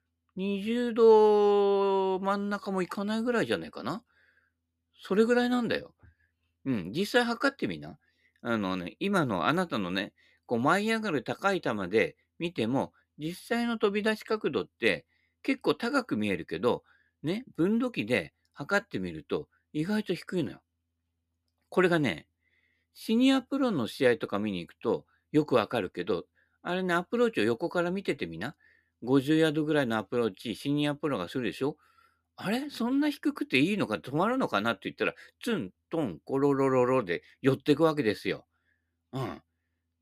度真ん中もいかないぐらいじゃないかな。それぐらいなんだよ。うん、実際測ってみな。あのね、今のあなたのね、こう舞い上がる高い球で見ても、実際の飛び出し角度って結構高く見えるけど、ね、分度器で測ってみると意外と低いのよ。これがね、シニアプロの試合とか見に行くとよくわかるけど、あれね、アプローチを横から見ててみな。50ヤードぐらいのアプローチ、シニアプロがするでしょあれそんな低くていいのか止まるのかなって言ったら、ツン、トン、コロロロロで寄ってくわけですよ。うん